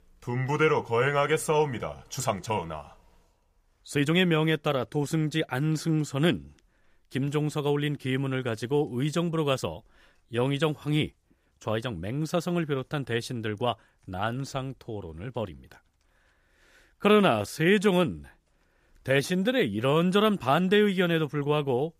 분부대로 거행하겠사옵니다, 주상 전하. 세종의 명에 따라 도승지 안승선은 김종서가 올린 기문을 가지고 의정부로 가서 영의정 황희, 좌의정 맹사성을 비롯한 대신들과 난상토론을 벌입니다. 그러나 세종은 대신들의 이런저런 반대 의견에도 불구하고